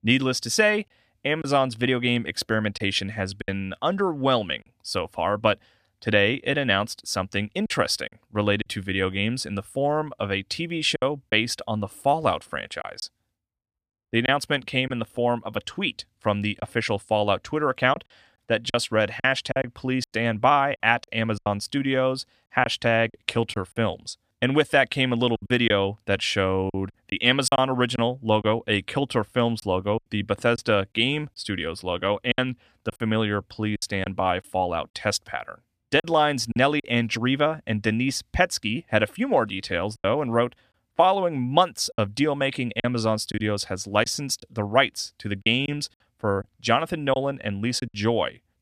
Needless to say, Amazon's video game experimentation has been underwhelming so far, but today it announced something interesting related to video games in the form of a TV show based on the Fallout franchise. The announcement came in the form of a tweet from the official Fallout Twitter account that just read hashtag please standby at Amazon Studios, hashtag kilterfilms. And with that came a little video that showed the Amazon original logo, a Kiltor Films logo, the Bethesda Game Studios logo, and the familiar Please Stand By Fallout test pattern. Deadlines Nelly Andriva and Denise Petsky had a few more details, though, and wrote, "...following months of deal-making, Amazon Studios has licensed the rights to the games for Jonathan Nolan and Lisa Joy